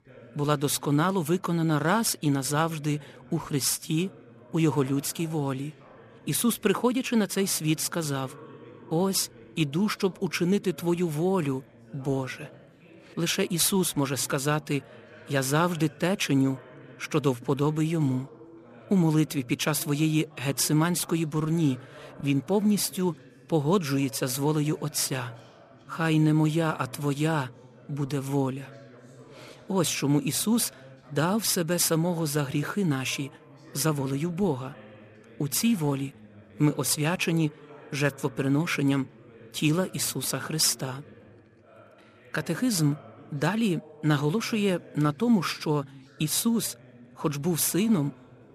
була досконало виконана раз і назавжди у Христі, у Його людській волі. Ісус, приходячи на цей світ, сказав Ось іду, щоб учинити Твою волю, Боже. Лише Ісус може сказати, Я завжди теченю щодо вподоби йому. У молитві під час своєї гецеманської бурні він повністю погоджується з волею Отця. Хай не моя, а Твоя буде воля. Ось чому Ісус дав себе самого за гріхи наші, за волею Бога. У цій волі ми освячені жертвоприношенням тіла Ісуса Христа. Катехизм далі наголошує на тому, що Ісус. Хоч був сином,